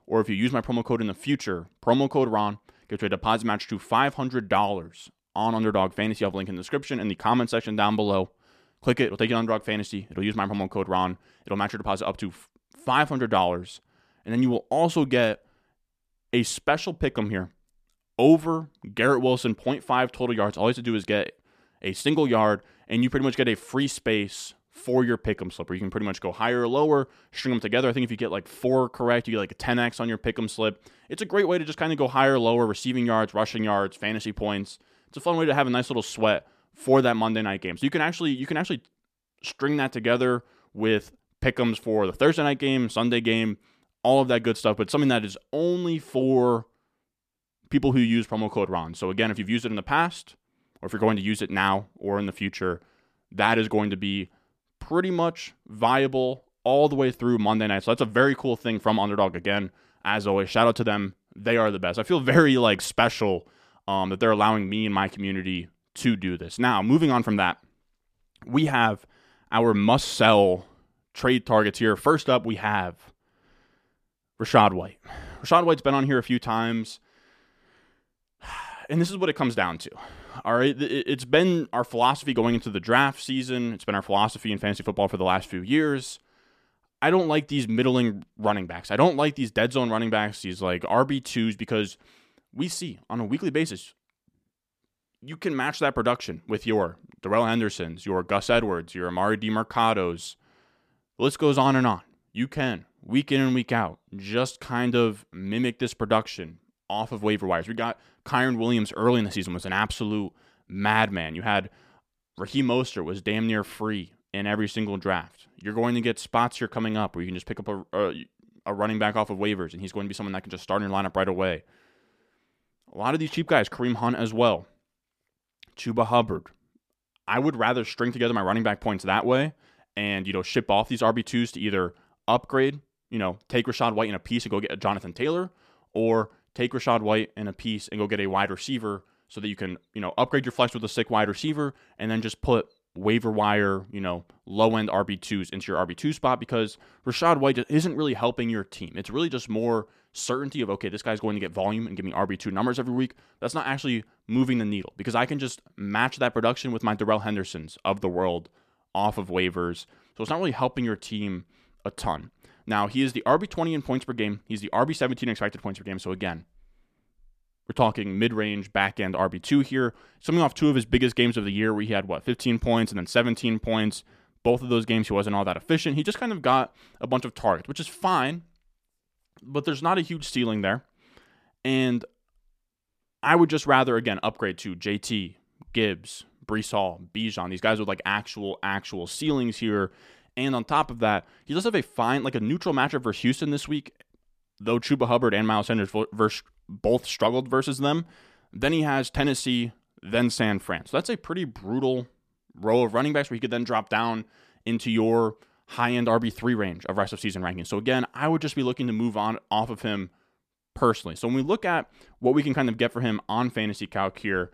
or if you use my promo code in the future, promo code Ron you a deposit match to $500 on Underdog Fantasy. I'll link in the description in the comment section down below. Click it, it'll take you to Underdog Fantasy. It'll use my promo code Ron, it'll match your deposit up to $500. And then you will also get a special pick'em here over Garrett Wilson 0.5 total yards. All you have to do is get a single yard, and you pretty much get a free space for your pick'em slip. Or you can pretty much go higher or lower, string them together. I think if you get like four correct, you get like a 10x on your pick'em slip. It's a great way to just kind of go higher or lower, receiving yards, rushing yards, fantasy points. It's a fun way to have a nice little sweat for that Monday night game. So you can actually, you can actually string that together with pick'ems for the Thursday night game, Sunday game all of that good stuff but something that is only for people who use promo code ron so again if you've used it in the past or if you're going to use it now or in the future that is going to be pretty much viable all the way through monday night so that's a very cool thing from underdog again as always shout out to them they are the best i feel very like special um, that they're allowing me and my community to do this now moving on from that we have our must sell trade targets here first up we have Rashad White. Rashad White's been on here a few times. And this is what it comes down to. All right. It's been our philosophy going into the draft season. It's been our philosophy in fantasy football for the last few years. I don't like these middling running backs. I don't like these dead zone running backs, these like RB2s, because we see on a weekly basis you can match that production with your Darrell Henderson's, your Gus Edwards, your Amari De Mercados. The list goes on and on. You can. Week in and week out, just kind of mimic this production off of waiver wires. We got Kyron Williams early in the season was an absolute madman. You had Raheem Moster was damn near free in every single draft. You're going to get spots here coming up where you can just pick up a, a running back off of waivers, and he's going to be someone that can just start in your lineup right away. A lot of these cheap guys, Kareem Hunt as well, Chuba Hubbard. I would rather string together my running back points that way, and you know ship off these RB2s to either upgrade. You know, take Rashad White in a piece and go get a Jonathan Taylor, or take Rashad White in a piece and go get a wide receiver so that you can, you know, upgrade your flex with a sick wide receiver and then just put waiver wire, you know, low end RB2s into your RB2 spot because Rashad White isn't really helping your team. It's really just more certainty of, okay, this guy's going to get volume and give me RB2 numbers every week. That's not actually moving the needle because I can just match that production with my Darrell Henderson's of the world off of waivers. So it's not really helping your team a ton. Now he is the RB twenty in points per game. He's the RB seventeen expected points per game. So again, we're talking mid range back end RB two here. Summing off two of his biggest games of the year, where he had what fifteen points and then seventeen points. Both of those games, he wasn't all that efficient. He just kind of got a bunch of targets, which is fine, but there's not a huge ceiling there. And I would just rather again upgrade to JT Gibbs, Breesaw, Bijan. These guys with like actual actual ceilings here. And on top of that, he does have a fine, like a neutral matchup versus Houston this week, though Chuba Hubbard and Miles Sanders both struggled versus them. Then he has Tennessee, then San Fran. So that's a pretty brutal row of running backs where he could then drop down into your high end RB3 range of rest of season rankings. So again, I would just be looking to move on off of him personally. So when we look at what we can kind of get for him on fantasy calc here,